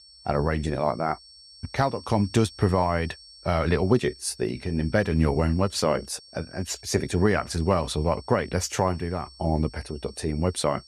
and arranging it like that cal.com does provide uh, little widgets that you can embed on your own website and, and specific to react as well so I thought like, great let's try and do that on the petal.team website